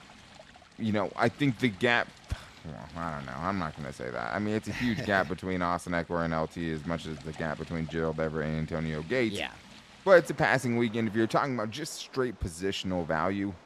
you know, I think the gap. Well, I don't know. I'm not going to say that. I mean, it's a huge gap between Austin Eckler and LT as much as the gap between Gerald Everett and Antonio Gates. Yeah. But it's a passing weekend. If you're talking about just straight positional value,